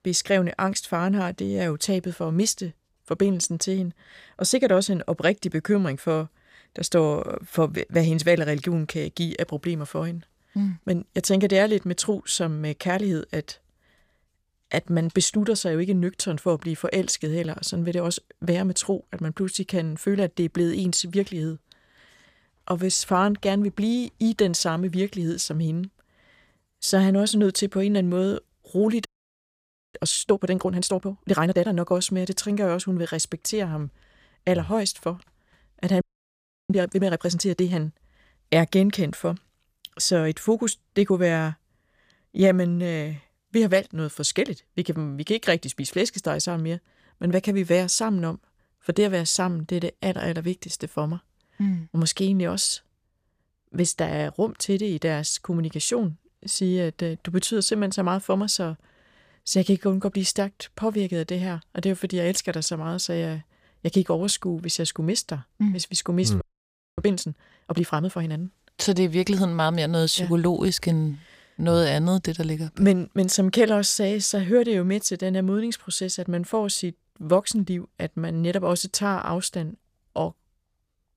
beskrevne angst, faren har, det er jo tabet for at miste forbindelsen til hende. Og sikkert også en oprigtig bekymring for, der står for hvad hendes valg af religion kan give af problemer for hende. Mm. Men jeg tænker, det er lidt med tro som med kærlighed, at at man beslutter sig jo ikke nøgternt for at blive forelsket heller. Sådan vil det også være med tro, at man pludselig kan føle, at det er blevet ens virkelighed. Og hvis faren gerne vil blive i den samme virkelighed som hende, så er han også nødt til på en eller anden måde roligt at stå på den grund, han står på. Det regner datteren nok også med. Det trænger jo også, at hun vil respektere ham allerhøjst for, at han bliver ved med at repræsentere det, han er genkendt for. Så et fokus, det kunne være... Jamen... Øh, vi har valgt noget forskelligt. Vi kan vi kan ikke rigtig spise flæskesteg sammen mere. Men hvad kan vi være sammen om? For det at være sammen, det er det aller, aller vigtigste for mig. Mm. Og måske egentlig også, hvis der er rum til det i deres kommunikation, sige, at du betyder simpelthen så meget for mig, så, så jeg kan ikke undgå at blive stærkt påvirket af det her. Og det er jo, fordi jeg elsker dig så meget, så jeg, jeg kan ikke overskue, hvis jeg skulle miste dig. Mm. Hvis vi skulle miste mm. forbindelsen og blive fremmed for hinanden. Så det er i virkeligheden meget mere noget psykologisk ja. end... Noget andet, det der ligger. Men, men som Kjell også sagde, så hører det jo med til den her modningsproces, at man får sit voksenliv, at man netop også tager afstand og,